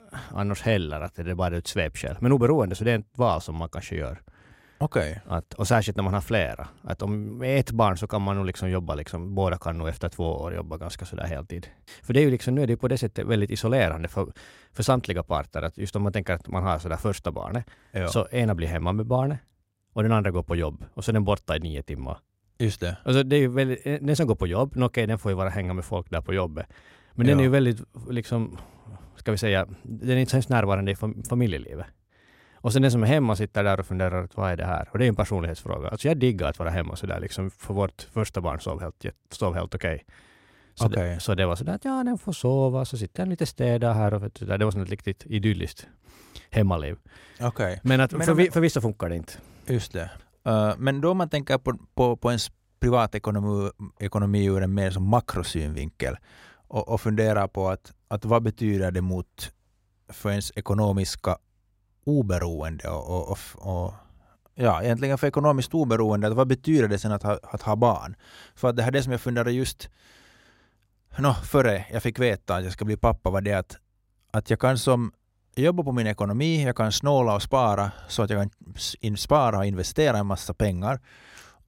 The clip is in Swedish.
annars heller. Att det är bara är ett svepskäl. Men oberoende, så det är ett val som man kanske gör. Okej. Okay. Och särskilt när man har flera. Att om med ett barn så kan man nog liksom jobba liksom, Båda kan nog efter två år jobba ganska sådär heltid. För det är ju liksom, nu är det ju på det sättet väldigt isolerande för, för samtliga parter. Att just om man tänker att man har första barnet. Ja. Så ena blir hemma med barnet. Och den andra går på jobb. Och så är den borta i nio timmar. Just det. – Den som går på jobb, den får ju vara hänga med folk där på jobbet. Men den är ju väldigt, ska vi säga, den är inte ens närvarande i familjelivet. Och sen den som är hemma sitter där och funderar, vad är det här? Och det är en personlighetsfråga. Jag diggar att vara hemma sådär, för vårt första barn sov helt okej. Så det var sådär, ja den får sova, så sitter den lite och här. Det var så ett riktigt idylliskt hemmaliv. Men för vissa funkar det inte. – Just det. Men då man tänker på, på, på ens privatekonomi ur en mer som makrosynvinkel – och, och funderar på att, att vad betyder det mot för ens ekonomiska oberoende. Och, och, och, och, ja, egentligen för ekonomiskt oberoende, vad betyder det sen att ha, att ha barn? För att det här är det som jag funderade just no, – före jag fick veta att jag ska bli pappa var det att, att jag kan som jag jobbar på min ekonomi, jag kan snåla och spara så att jag kan spara och investera en massa pengar.